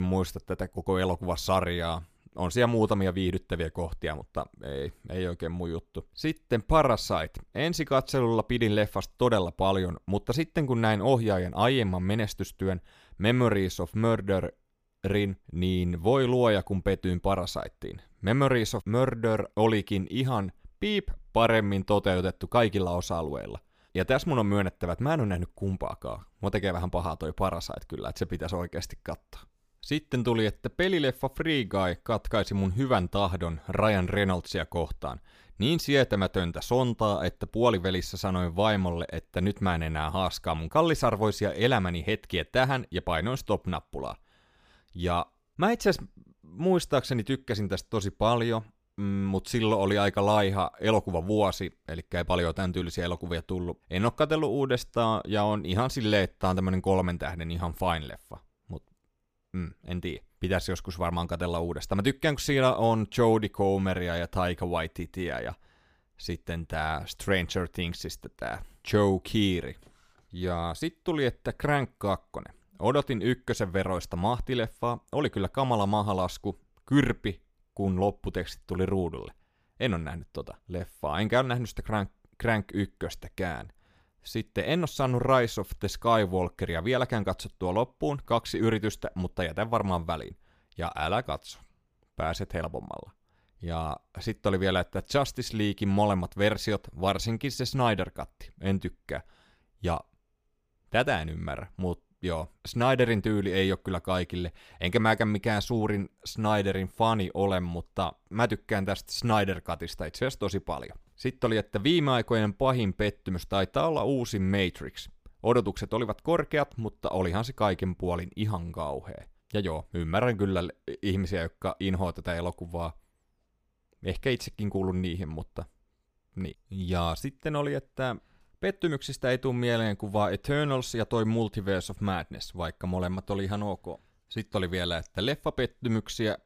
muista tätä koko elokuvasarjaa. On siellä muutamia viihdyttäviä kohtia, mutta ei, ei oikein mun juttu. Sitten Parasite. Ensi katselulla pidin leffasta todella paljon, mutta sitten kun näin ohjaajan aiemman menestystyön Memories of Murder Rin, niin voi luoja, kun petyin parasaittiin. Memories of Murder olikin ihan piip paremmin toteutettu kaikilla osa-alueilla. Ja tässä mun on myönnettävä, että mä en ole nähnyt kumpaakaan. Mua tekee vähän pahaa toi parasait kyllä, että se pitäisi oikeasti kattaa. Sitten tuli, että pelileffa Free Guy katkaisi mun hyvän tahdon Ryan Reynoldsia kohtaan. Niin sietämätöntä sontaa, että puolivelissä sanoin vaimolle, että nyt mä en enää haaskaa mun kallisarvoisia elämäni hetkiä tähän ja painoin stop-nappulaa. Ja mä itse muistaakseni tykkäsin tästä tosi paljon, mutta silloin oli aika laiha elokuva vuosi, eli ei paljon tämän tyylisiä elokuvia tullut. En ole katsellut uudestaan ja on ihan silleen, että tämä on tämmöinen kolmen tähden ihan fine leffa. Mutta mm, en tiedä. Pitäisi joskus varmaan katella uudestaan. Mä tykkään, kun siinä on Jody Comeria ja Taika Waititiä ja sitten tämä Stranger Thingsista, tämä Joe Keery. Ja sitten tuli, että Crank 2 odotin ykkösen veroista mahtileffaa, oli kyllä kamala mahalasku, kyrpi, kun lopputeksti tuli ruudulle. En ole nähnyt tota leffaa, enkä ole nähnyt sitä Crank, Crank, ykköstäkään. Sitten en ole saanut Rise of the Skywalkeria vieläkään katsottua loppuun, kaksi yritystä, mutta jätän varmaan väliin. Ja älä katso, pääset helpommalla. Ja sitten oli vielä, että Justice Leaguein molemmat versiot, varsinkin se Snyder-katti, en tykkää. Ja tätä en ymmärrä, mutta Joo, Snyderin tyyli ei ole kyllä kaikille. Enkä mäkään mikään suurin Snyderin fani ole, mutta mä tykkään tästä Snyder-katista asiassa tosi paljon. Sitten oli, että viime aikojen pahin pettymys taitaa olla uusi Matrix. Odotukset olivat korkeat, mutta olihan se kaiken puolin ihan kauhea. Ja joo, ymmärrän kyllä ihmisiä, jotka inhoaa tätä elokuvaa. Ehkä itsekin kuulun niihin, mutta... Niin. Ja sitten oli, että... Pettymyksistä ei tule mieleen kuvaa Eternals ja toi Multiverse of Madness, vaikka molemmat oli ihan ok. Sitten oli vielä, että leffapettymyksiä